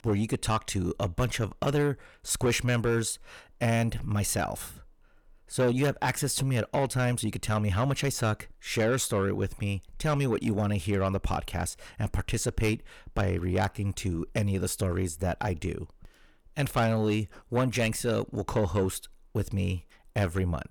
where you could talk to a bunch of other squish members and myself. So you have access to me at all times, you could tell me how much I suck, share a story with me, tell me what you want to hear on the podcast and participate by reacting to any of the stories that I do. And finally, one Janksa will co-host with me every